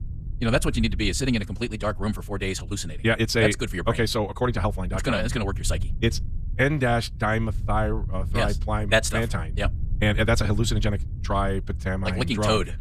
You know that's what you need to be is sitting in a completely dark room for 4 days hallucinating. Yeah, it's a That's good for your body. Okay, so according to healthline.com It's going to work your psyche. It's N-dimethyltryptamine. Uh, yes, ply- yeah. And, and that's a hallucinogenic tryptamine. Like licking drug toad.